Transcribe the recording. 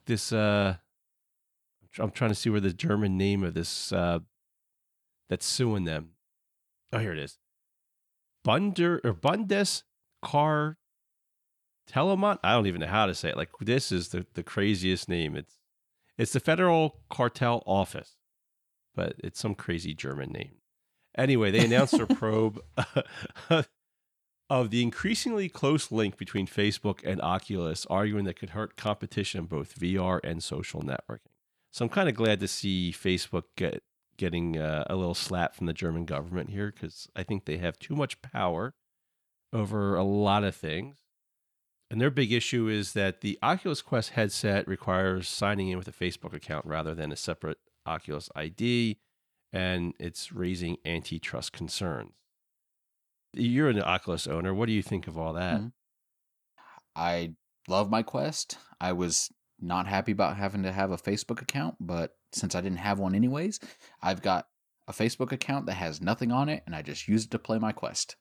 this. Uh, I'm trying to see where the German name of this uh, that's suing them. Oh, here it is, Bundes Car I don't even know how to say it. Like this is the the craziest name. It's it's the Federal Cartel Office, but it's some crazy German name. Anyway, they announced their probe. Of the increasingly close link between Facebook and Oculus, arguing that could hurt competition in both VR and social networking. So I'm kind of glad to see Facebook get, getting a, a little slap from the German government here because I think they have too much power over a lot of things. And their big issue is that the Oculus Quest headset requires signing in with a Facebook account rather than a separate Oculus ID, and it's raising antitrust concerns you're an oculus owner what do you think of all that mm-hmm. i love my quest i was not happy about having to have a facebook account but since i didn't have one anyways i've got a facebook account that has nothing on it and i just use it to play my quest